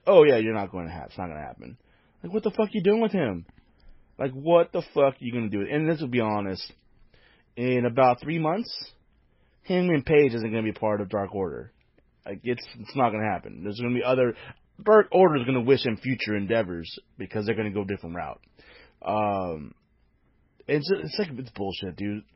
oh yeah, you're not going to have it's not gonna happen. Like, what the fuck are you doing with him? Like what the fuck are you gonna do? And this will be honest. In about three months, Hangman Page isn't gonna be part of Dark Order. Like it's it's not gonna happen. There's gonna be other Dark Order is gonna wish him future endeavors because they're gonna go a different route. Um, it's it's like it's bullshit,